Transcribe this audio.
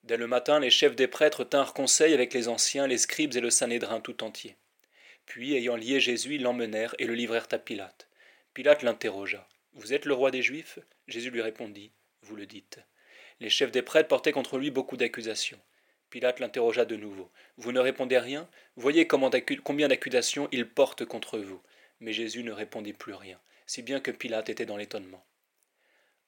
Dès le matin, les chefs des prêtres tinrent conseil avec les anciens, les scribes et le Sanhédrin tout entier. Puis, ayant lié Jésus, ils l'emmenèrent et le livrèrent à Pilate. Pilate l'interrogea. Vous êtes le roi des Juifs? Jésus lui répondit. Vous le dites. Les chefs des prêtres portaient contre lui beaucoup d'accusations. Pilate l'interrogea de nouveau. Vous ne répondez rien? Voyez combien d'accusations il porte contre vous. Mais Jésus ne répondit plus rien, si bien que Pilate était dans l'étonnement.